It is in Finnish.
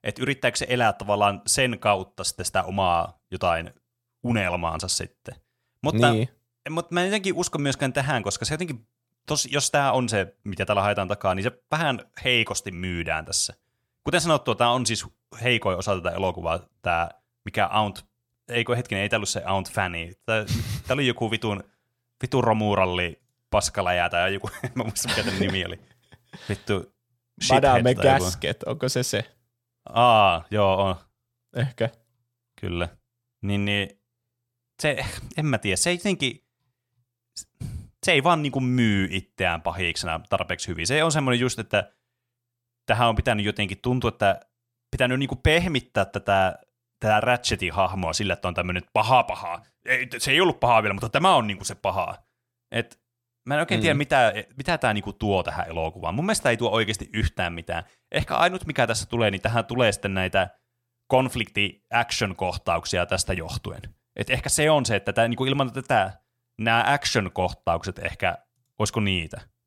Että yrittääkö se elää tavallaan sen kautta sitten sitä omaa jotain unelmaansa sitten. Mutta, niin. mutta mä en jotenkin usko myöskään tähän, koska se jotenkin Tos, jos tämä on se, mitä täällä haetaan takaa, niin se vähän heikosti myydään tässä. Kuten sanottu, tämä on siis heikoin osa tätä elokuvaa, tämä mikä Aunt, ei kun hetkinen, ei tällä se Aunt Fanny. Tämä oli joku vitun, vitun romuuralli paskalajaa tai joku, en mä muista mikä tämän nimi oli. Vittu Gasket, onko se se? Aa, joo on. Ehkä. Kyllä. Niin, niin, en mä tiedä, se jotenkin, se ei vaan niin kuin myy itseään pahiksena tarpeeksi hyvin. Se on semmoinen just, että tähän on pitänyt jotenkin tuntua, että pitänyt niin kuin pehmittää tätä, tätä Ratchetin hahmoa sillä, että on tämmöinen että paha paha. Ei, se ei ollut paha vielä, mutta tämä on niin kuin se paha. Et mä en oikein mm. tiedä, mitä tämä mitä niin tuo tähän elokuvaan. Mun mielestä ei tuo oikeasti yhtään mitään. Ehkä ainut mikä tässä tulee, niin tähän tulee sitten näitä konflikti-action kohtauksia tästä johtuen. Et ehkä se on se, että tää niin kuin ilman tätä. Nämä action ehkä, olisiko niitä?